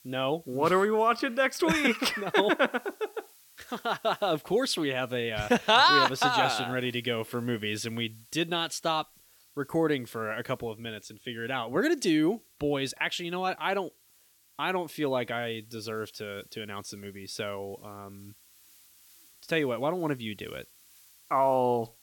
no what are we watching next week no of course, we have a uh, we have a suggestion ready to go for movies, and we did not stop recording for a couple of minutes and figure it out. We're gonna do boys. Actually, you know what? I don't I don't feel like I deserve to to announce the movie. So, to um, tell you what, why don't one of you do it? I'll